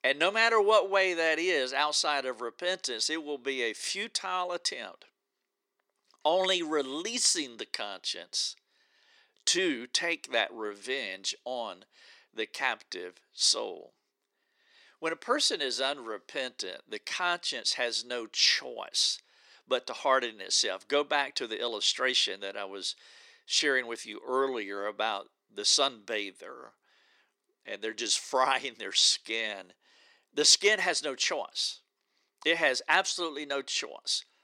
And no matter what way that is, outside of repentance, it will be a futile attempt, only releasing the conscience to take that revenge on the captive soul. When a person is unrepentant, the conscience has no choice but to harden itself. Go back to the illustration that I was sharing with you earlier about the sunbather and they're just frying their skin. The skin has no choice, it has absolutely no choice.